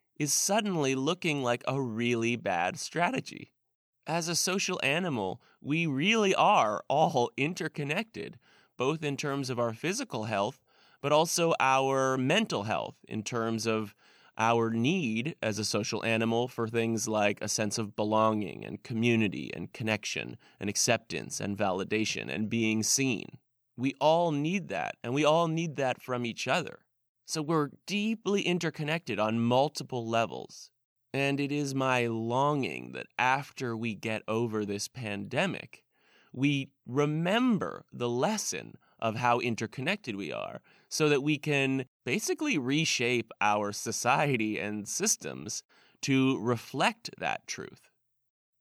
is suddenly looking like a really bad strategy. As a social animal, we really are all interconnected, both in terms of our physical health, but also our mental health, in terms of our need as a social animal for things like a sense of belonging and community and connection and acceptance and validation and being seen. We all need that and we all need that from each other. So we're deeply interconnected on multiple levels. And it is my longing that after we get over this pandemic, we remember the lesson of how interconnected we are, so that we can basically reshape our society and systems to reflect that truth.